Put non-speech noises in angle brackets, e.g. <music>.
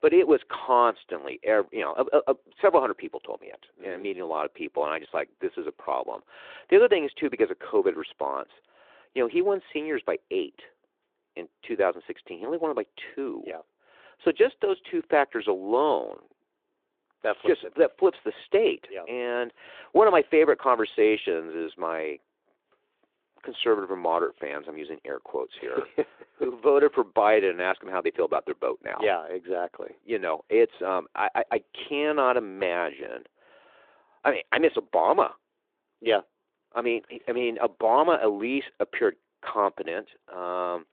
but it was constantly, you know, several hundred people told me it mm-hmm. and meeting a lot of people. And I just like, this is a problem. The other thing is too, because of COVID response, you know, he won seniors by eight in 2016. He only won them by two. Yeah. So just those two factors alone, that flips, just, it. That flips the state. Yeah. And one of my favorite conversations is my, Conservative or moderate fans—I'm using air quotes here—who <laughs> voted for Biden and ask them how they feel about their vote now. Yeah, exactly. You know, it's—I—I um, I, I cannot imagine. I mean, I miss Obama. Yeah. I mean, I mean, Obama at least appeared competent. Um,